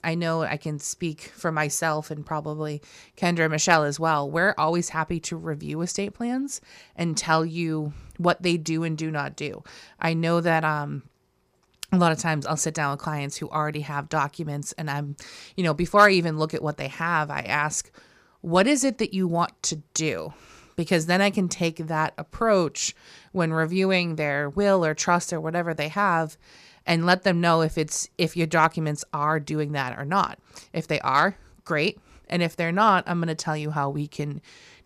I know I can speak for myself and probably Kendra and Michelle as well. We're always happy to review estate plans and tell you what they do and do not do. I know that um a lot of times I'll sit down with clients who already have documents, and I'm, you know, before I even look at what they have, I ask, What is it that you want to do? Because then I can take that approach when reviewing their will or trust or whatever they have and let them know if it's, if your documents are doing that or not. If they are, great. And if they're not, I'm going to tell you how we can.